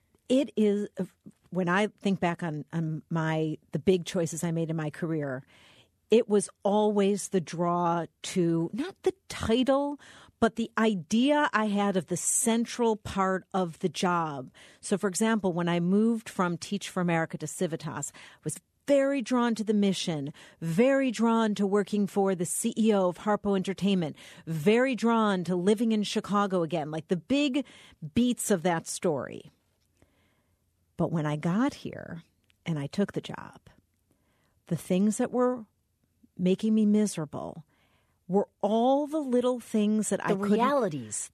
It is when I think back on, on my the big choices I made in my career. It was always the draw to not the title, but the idea I had of the central part of the job. So, for example, when I moved from Teach for America to Civitas, I was very drawn to the mission, very drawn to working for the CEO of Harpo Entertainment, very drawn to living in Chicago again, like the big beats of that story. But when I got here and I took the job, the things that were making me miserable were all the little things that the i. Couldn't, realities, the, the